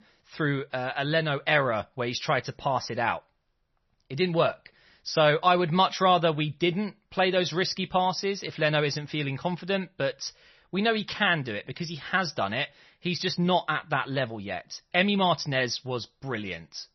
through a, a Leno error where he's tried to pass it out. It didn't work. So I would much rather we didn't play those risky passes if Leno isn't feeling confident. But we know he can do it because he has done it. He's just not at that level yet. Emi Martinez was brilliant.